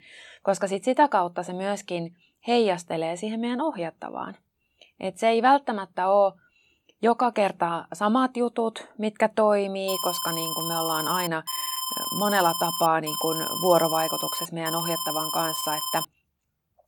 koska sit sitä kautta se myöskin heijastelee siihen meidän ohjattavaan. Et se ei välttämättä ole. Joka kerta samat jutut, mitkä toimii, koska niin kuin me ollaan aina monella tapaa niin kuin vuorovaikutuksessa meidän ohjattavan kanssa, että,